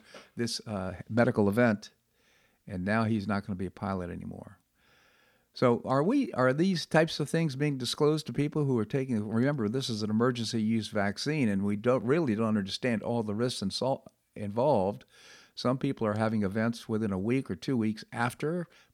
this uh, medical event. And now he's not going to be a pilot anymore. So, are we? Are these types of things being disclosed to people who are taking? Remember, this is an emergency use vaccine, and we don't really don't understand all the risks involved. Some people are having events within a week or two weeks after,